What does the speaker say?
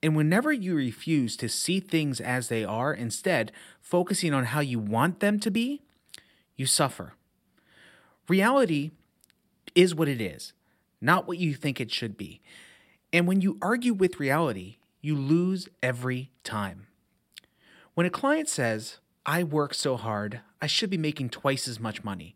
And whenever you refuse to see things as they are, instead focusing on how you want them to be, You suffer. Reality is what it is, not what you think it should be. And when you argue with reality, you lose every time. When a client says, I work so hard, I should be making twice as much money,